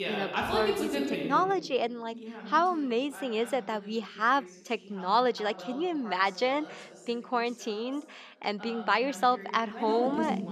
You know, people are using technology and like, how amazing is it that we have technology? Like, can you imagine being quarantined and being by yourself at home